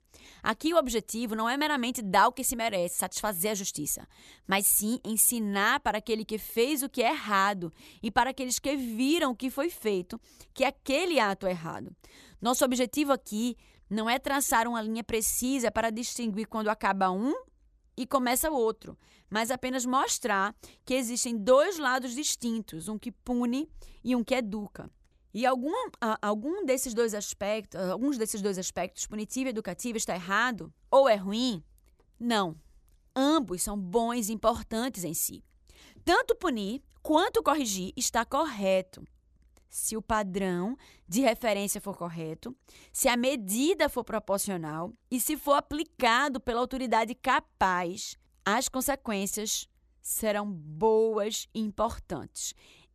Aqui o objetivo não é meramente dar o que se merece, satisfazer a justiça, mas sim ensinar para aquele que fez o que é errado e para aqueles que viram o que foi feito que aquele ato é errado. Nosso objetivo aqui. Não é traçar uma linha precisa para distinguir quando acaba um e começa o outro, mas apenas mostrar que existem dois lados distintos, um que pune e um que educa. E algum, algum desses, dois aspecto, alguns desses dois aspectos, punitivo e educativo, está errado? Ou é ruim? Não. Ambos são bons e importantes em si. Tanto punir quanto corrigir está correto. Se o padrão de referência for correto, se a medida for proporcional e se for aplicado pela autoridade capaz, as consequências serão boas e importantes.